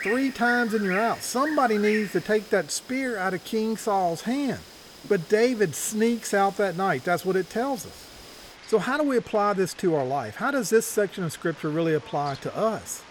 Three times, and you're out. Somebody needs to take that spear out of King Saul's hand. But David sneaks out that night. That's what it tells us. So, how do we apply this to our life? How does this section of scripture really apply to us?